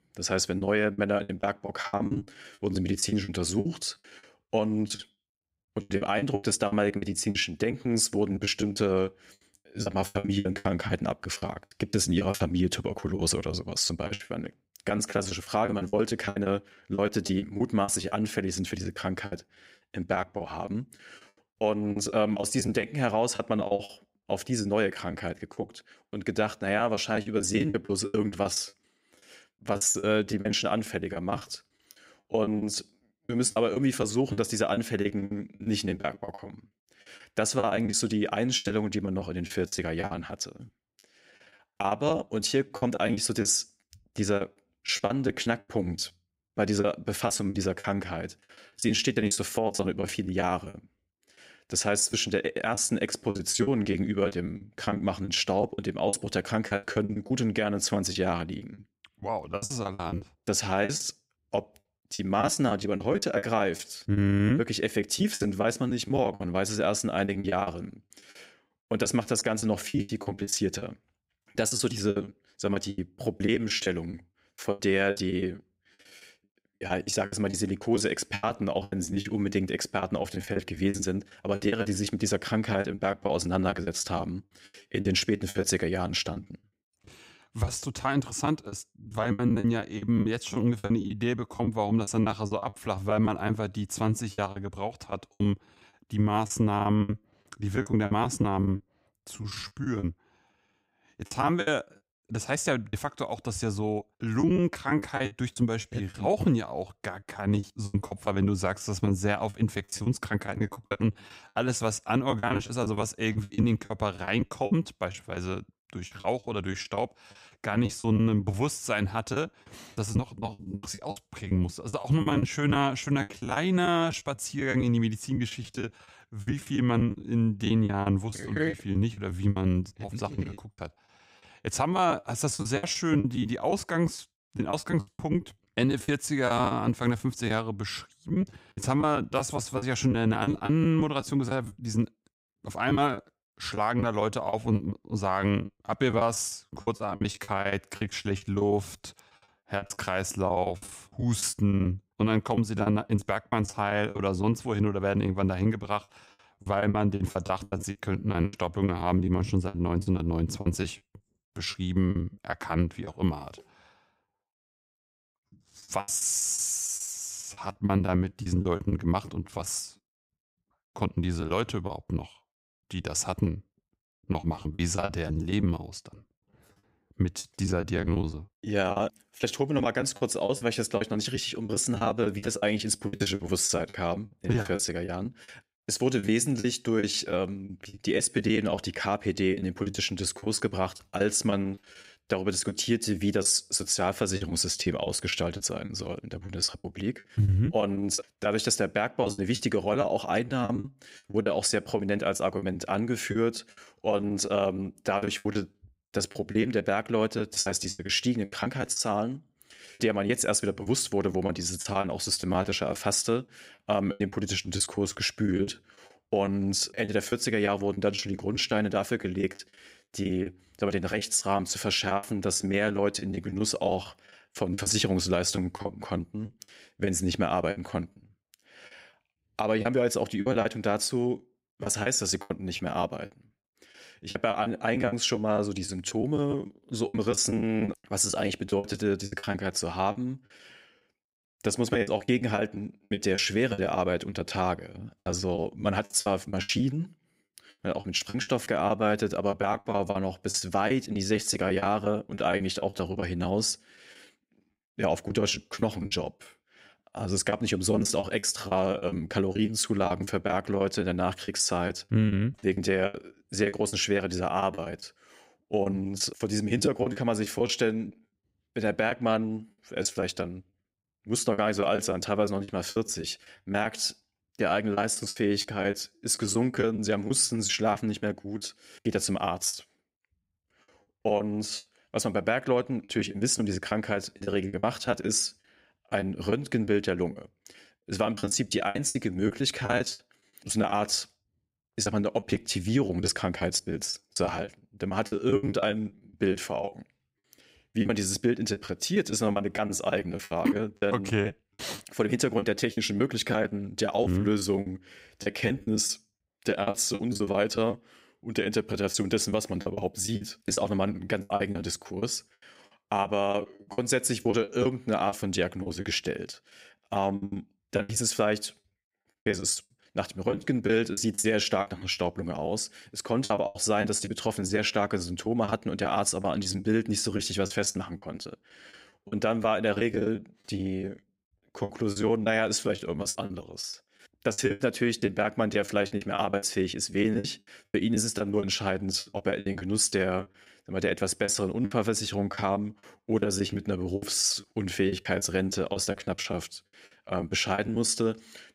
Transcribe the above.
Das heißt, wenn neue Männer in den Bergbau kamen, wurden sie medizinisch untersucht. Und unter dem Eindruck des damaligen medizinischen Denkens wurden bestimmte, sag mal, Familienkrankheiten abgefragt. Gibt es in ihrer Familie Tuberkulose oder sowas zum Beispiel? Eine ganz klassische Frage. Man wollte keine Leute, die mutmaßlich anfällig sind für diese Krankheit im Bergbau haben. Und ähm, aus diesem Denken heraus hat man auch auf diese neue Krankheit geguckt und gedacht, na ja, wahrscheinlich übersehen wir bloß irgendwas, was äh, die Menschen anfälliger macht und wir müssen aber irgendwie versuchen, dass diese anfälligen nicht in den Bergbau kommen. Das war eigentlich so die Einstellung, die man noch in den 40er Jahren hatte. Aber und hier kommt eigentlich so das, dieser spannende Knackpunkt bei dieser Befassung mit dieser Krankheit. Sie entsteht ja nicht sofort, sondern über viele Jahre. Das heißt, zwischen der ersten Exposition gegenüber dem krankmachenden Staub und dem Ausbruch der Krankheit können gut und gerne 20 Jahre liegen. Wow, das ist allein. Das heißt, ob die Maßnahmen, die man heute ergreift, mhm. wirklich effektiv sind, weiß man nicht morgen. Man weiß es erst in einigen Jahren. Und das macht das Ganze noch viel, viel komplizierter. Das ist so diese, sag mal, die Problemstellung, vor der die ja, ich sage jetzt mal die Silikose-Experten, auch wenn sie nicht unbedingt Experten auf dem Feld gewesen sind, aber derer, die sich mit dieser Krankheit im Bergbau auseinandergesetzt haben, in den späten 40er-Jahren standen. Was total interessant ist, weil man dann ja eben jetzt schon ungefähr eine Idee bekommt, warum das dann nachher so abflacht, weil man einfach die 20 Jahre gebraucht hat, um die Maßnahmen, die Wirkung der Maßnahmen zu spüren. Jetzt haben wir... Das heißt ja de facto auch, dass ja so Lungenkrankheit durch zum Beispiel Rauchen ja auch gar, gar nicht so im Kopf war, wenn du sagst, dass man sehr auf Infektionskrankheiten geguckt hat und alles, was anorganisch ist, also was irgendwie in den Körper reinkommt, beispielsweise durch Rauch oder durch Staub, gar nicht so ein Bewusstsein hatte, dass es noch, noch, noch sich ausprägen musste. Also auch nochmal ein schöner, schöner kleiner Spaziergang in die Medizingeschichte, wie viel man in den Jahren wusste und wie viel nicht oder wie man auf Sachen geguckt hat. Jetzt haben wir, hast du das ist so sehr schön, die, die Ausgangs-, den Ausgangspunkt Ende 40er, Anfang der 50er Jahre beschrieben. Jetzt haben wir das, was, was ich ja schon in der An- Anmoderation gesagt habe, diesen, auf einmal schlagen da Leute auf und sagen, ab ihr was, Kurzatmigkeit, kriegt schlecht Luft, Herzkreislauf, Husten, und dann kommen sie dann ins Bergmannsheil oder sonst wohin oder werden irgendwann dahin gebracht, weil man den Verdacht hat, sie könnten eine Stoppung haben, die man schon seit 1929 beschrieben, erkannt, wie auch immer hat. Was hat man da mit diesen Leuten gemacht und was konnten diese Leute überhaupt noch, die das hatten, noch machen? Wie sah deren Leben aus dann mit dieser Diagnose? Ja, vielleicht holen wir noch mal ganz kurz aus, weil ich das, glaube ich, noch nicht richtig umrissen habe, wie das eigentlich ins politische Bewusstsein kam in den ja. 40er-Jahren. Es wurde wesentlich durch ähm, die SPD und auch die KPD in den politischen Diskurs gebracht, als man darüber diskutierte, wie das Sozialversicherungssystem ausgestaltet sein soll in der Bundesrepublik. Mhm. Und dadurch, dass der Bergbau so eine wichtige Rolle auch einnahm, wurde auch sehr prominent als Argument angeführt. Und ähm, dadurch wurde das Problem der Bergleute, das heißt diese gestiegenen Krankheitszahlen, der man jetzt erst wieder bewusst wurde, wo man diese Zahlen auch systematischer erfasste, ähm, in den politischen Diskurs gespült. Und Ende der 40er Jahre wurden dann schon die Grundsteine dafür gelegt, dabei den Rechtsrahmen zu verschärfen, dass mehr Leute in den Genuss auch von Versicherungsleistungen kommen konnten, wenn sie nicht mehr arbeiten konnten. Aber hier haben wir jetzt also auch die Überleitung dazu, was heißt das, sie konnten nicht mehr arbeiten? Ich habe ja eingangs schon mal so die Symptome so umrissen, was es eigentlich bedeutete, diese Krankheit zu haben. Das muss man jetzt auch gegenhalten mit der Schwere der Arbeit unter Tage. Also, man hat zwar Maschinen, man hat auch mit Sprengstoff gearbeitet, aber Bergbau war noch bis weit in die 60er Jahre und eigentlich auch darüber hinaus ja auf gut deutsche Knochenjob. Also es gab nicht umsonst auch extra ähm, Kalorienzulagen für Bergleute in der Nachkriegszeit mhm. wegen der sehr großen Schwere dieser Arbeit. Und vor diesem Hintergrund kann man sich vorstellen, wenn der Bergmann, er ist vielleicht dann, muss noch gar nicht so alt sein, teilweise noch nicht mal 40, merkt, der eigene Leistungsfähigkeit ist gesunken, sie haben Husten, sie schlafen nicht mehr gut, geht er zum Arzt. Und was man bei Bergleuten natürlich im Wissen um diese Krankheit in der Regel gemacht hat, ist, Ein Röntgenbild der Lunge. Es war im Prinzip die einzige Möglichkeit, so eine Art, ich sag mal, eine Objektivierung des Krankheitsbilds zu erhalten. Denn man hatte irgendein Bild vor Augen. Wie man dieses Bild interpretiert, ist nochmal eine ganz eigene Frage. Denn vor dem Hintergrund der technischen Möglichkeiten, der Auflösung, Mhm. der Kenntnis der Ärzte und so weiter und der Interpretation dessen, was man da überhaupt sieht, ist auch nochmal ein ganz eigener Diskurs. Aber grundsätzlich wurde irgendeine Art von Diagnose gestellt. Ähm, dann hieß es vielleicht, okay, es ist nach dem Röntgenbild, es sieht sehr stark nach einer Staublunge aus. Es konnte aber auch sein, dass die Betroffenen sehr starke Symptome hatten und der Arzt aber an diesem Bild nicht so richtig was festmachen konnte. Und dann war in der Regel die Konklusion, naja, ist vielleicht irgendwas anderes. Das hilft natürlich dem Bergmann, der vielleicht nicht mehr arbeitsfähig ist, wenig. Für ihn ist es dann nur entscheidend, ob er in den Genuss der, wir, der etwas besseren Unfallversicherung kam oder sich mit einer Berufsunfähigkeitsrente aus der Knappschaft äh, bescheiden musste.